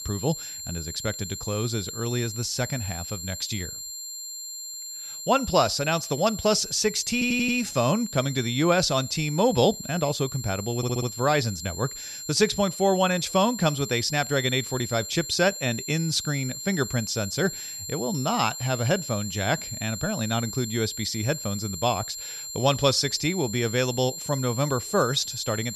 and is expected to close as early as the second half of next year. OnePlus announced the OnePlus 6T phone coming to the US on T Mobile and also compatible with Verizon's network. The 6.41 inch phone comes with a Snapdragon 845 chipset and in screen fingerprint sensor. It will not have a headphone jack and apparently not include USB C headphones in the box. The OnePlus 6T will be available from November 1st, starting